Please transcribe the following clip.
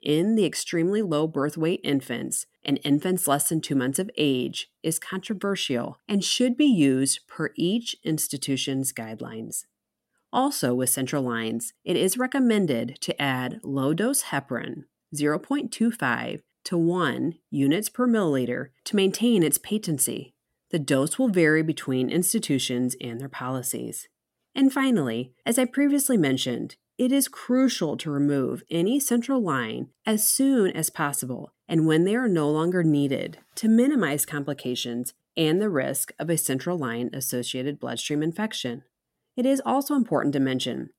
in the extremely low birth weight infants and infants less than two months of age is controversial and should be used per each institution's guidelines. Also, with central lines, it is recommended to add low dose heparin 0.25. To 1 units per milliliter to maintain its patency. The dose will vary between institutions and their policies. And finally, as I previously mentioned, it is crucial to remove any central line as soon as possible and when they are no longer needed to minimize complications and the risk of a central line associated bloodstream infection. It is also important to mention